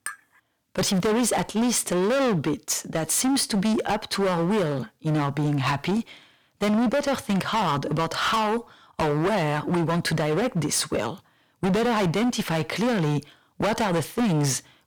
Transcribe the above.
But if there is at least a little bit that seems to be up to our will in our being happy then we better think hard about how or where we want to direct this will we better identify clearly what are the things